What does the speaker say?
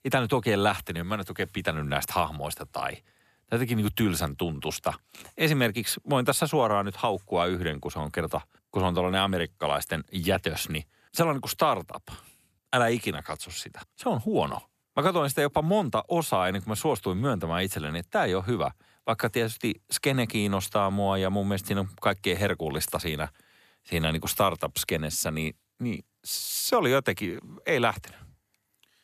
ei nyt oikein lähtenyt. Mä en nyt oikein pitänyt näistä hahmoista tai jotenkin tylsän tuntusta. Esimerkiksi voin tässä suoraan nyt haukkua yhden, kun se on kerta, kun se on tällainen amerikkalaisten jätös, niin sellainen kuin startup. Älä ikinä katso sitä. Se on huono. Mä katsoin sitä jopa monta osaa ennen kuin mä suostuin myöntämään itselleni, että tämä ei ole hyvä. Vaikka tietysti skene kiinnostaa mua ja mun mielestä siinä on kaikkein herkullista siinä, siinä niin kuin startup-skenessä, niin, niin, se oli jotenkin, ei